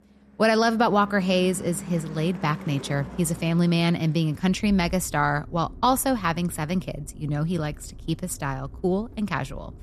What I love about Walker Hayes is his laid-back nature. He's a family man and being a country megastar while also having 7 kids, you know he likes to keep his style cool and casual.